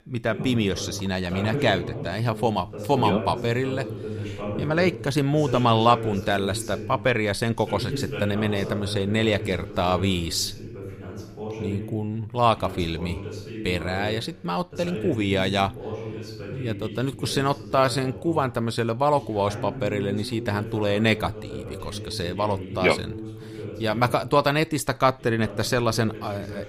mitä Pimiössä sinä ja minä käytetään, ihan Foma, Foman Joo. paperille. Ja mä leikkasin muutaman lapun tällaista paperia sen kokoseksi, että ne menee tämmöiseen neljä kertaa viisi niin kuin laakafilmi perää, ja sitten mä ottelin kuvia, ja ja tota, nyt kun sen ottaa sen kuvan tämmöiselle valokuvauspaperille, niin siitähän tulee negatiivi, koska se valottaa Joo. sen. Ja mä tuolta netistä katselin, että sellaisen